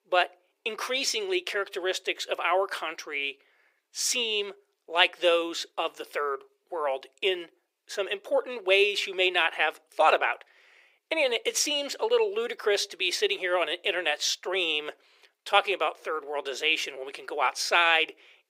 but increasingly characteristics of our country seem like those of the third world in some important ways you may not have thought about, and it seems a little ludicrous to be sitting here on an internet stream talking about third worldization when we can go outside